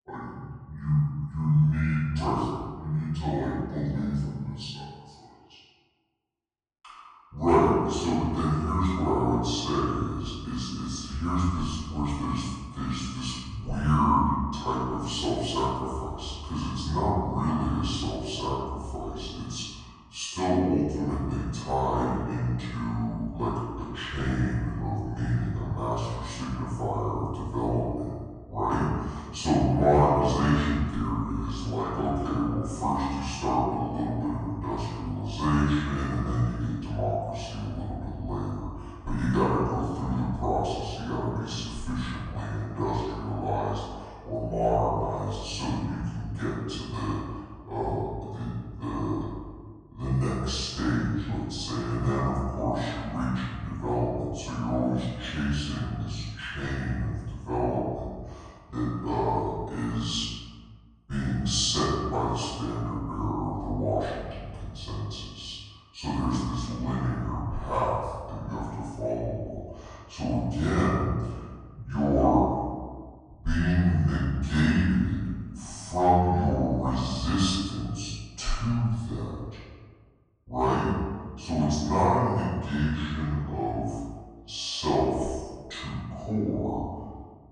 like you you need to, right. you need to like believe in this sacrifice Right. So, but then here's what I would say is, is, it's, here's this, where there's, there's this weird type of self sacrifice. Cause it's not really a self sacrifice. It's still ultimately tied into like a chain of meaning, a master signifier of development, right? So modernization theory is like, okay, well, first you start with a little bit of industrialization and then you get democracy a little bit later. But you got to go through the process. You got to be sufficiently industrialized or modernized so that you can get to the, uh, the, the, the next stage, let's say. And then, of course, you're reaching development. So you're always chasing this chain of development that uh, is being set by the standard bearer of the Washington Consensus. So there's this linear path that you have to follow along. So again, you're being negated from your resistance to that, right? So it's not a negation of self to core,